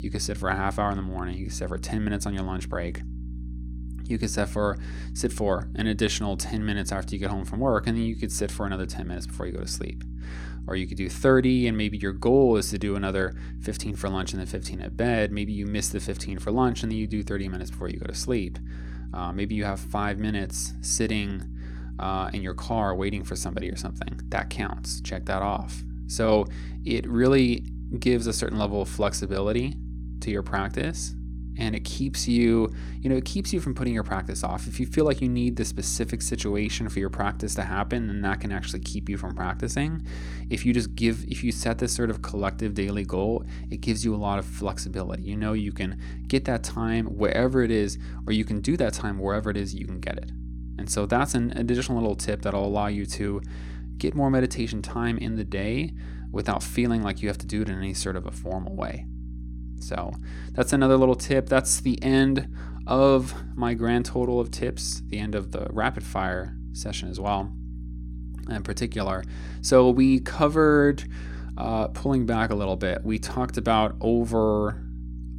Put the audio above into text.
you could sit for a half hour in the morning. You could sit for ten minutes on your lunch break. You could sit for sit for an additional ten minutes after you get home from work, and then you could sit for another ten minutes before you go to sleep, or you could do thirty, and maybe your goal is to do another fifteen for lunch and then fifteen at bed. Maybe you miss the fifteen for lunch, and then you do thirty minutes before you go to sleep. Uh, maybe you have five minutes sitting. Uh, in your car waiting for somebody or something that counts check that off so it really gives a certain level of flexibility to your practice and it keeps you you know it keeps you from putting your practice off if you feel like you need the specific situation for your practice to happen then that can actually keep you from practicing if you just give if you set this sort of collective daily goal it gives you a lot of flexibility you know you can get that time wherever it is or you can do that time wherever it is you can get it and so that's an additional little tip that'll allow you to get more meditation time in the day without feeling like you have to do it in any sort of a formal way. So that's another little tip. That's the end of my grand total of tips, the end of the rapid fire session as well, in particular. So we covered uh, pulling back a little bit, we talked about over.